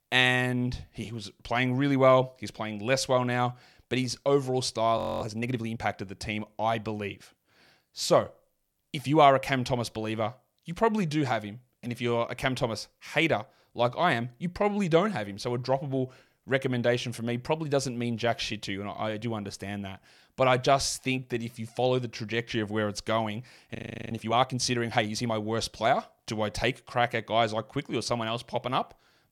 And he was playing really well. He's playing less well now. But his overall style has negatively impacted the team, I believe. So if you are a Cam Thomas believer, you probably do have him. And if you're a Cam Thomas hater, like I am, you probably don't have him. So a droppable. Recommendation for me probably doesn't mean jack shit to you, and I do understand that. But I just think that if you follow the trajectory of where it's going, and if you are considering, hey, is he my worst player? Do I take a crack at guys like Quickly or someone else popping up?